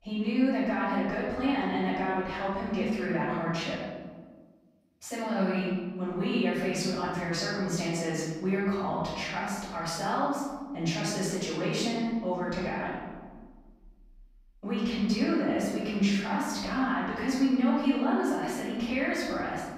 He knew that God had a good plan and that God would help him get through that hardship. Similarly, when we are faced with unfair circumstances, we are called to trust ourselves and trust this situation over to God. We can do this. We can trust God because we know He loves us and He cares for us.